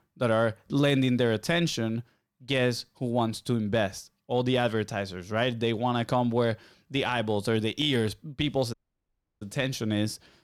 that are lending their attention. Guess who wants to invest? All the advertisers, right? They want to come where the eyeballs or the ears, people's attention is.